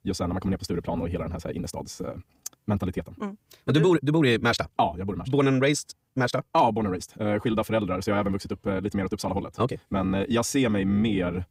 Just när man kommer ner på Stureplan och hela den här, här innerstadsmentaliteten. Mm. Men du... Du, bor, du bor i Märsta? Ja, jag bor i Märsta. Born and raised? Märsta? Ja, ah, born and raised. Uh, skilda föräldrar, så jag har även vuxit upp uh, lite mer åt Uppsala hållet okay. Men uh, jag ser mig mer